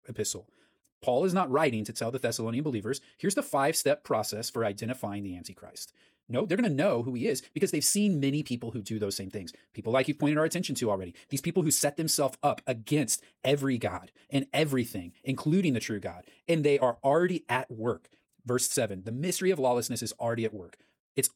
epistle. Paul is not writing to tell the Thessalonian believers, here's the five step process for identifying the Antichrist. No, they're going to know who he is because they've seen many people who do those same things. People like you've pointed our attention to already, these people who set themselves up against every God and everything, including the true God. And they are already at work. Verse seven, the mystery of lawlessness is already at work. It's